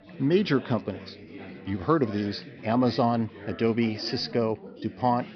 major companies. You've heard of these Amazon, Adobe, Cisco, DuPont,